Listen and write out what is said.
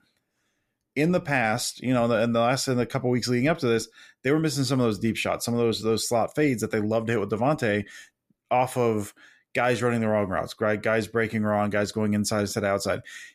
in the past, you know, in the last in the couple of weeks leading up to this, they were missing some of those deep shots, some of those, those slot fades that they loved to hit with Devante off of guys running the wrong routes, right? guys breaking wrong, guys going inside instead of outside.